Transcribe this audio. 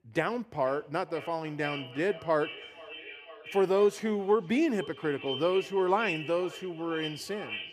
down part, not the falling down dead part for those who were being hypocritical, those who were lying, those who were in sin.